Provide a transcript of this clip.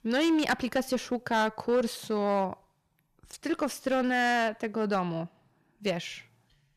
No i mi aplikacja szuka kursu w, tylko w stronę tego domu. Wiesz,